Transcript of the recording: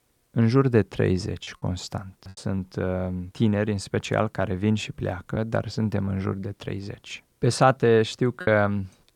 În jur de 30, constant. Sunt tineri, în special, care vin și pleacă, dar suntem în jur de 30. Pe Sate, știu că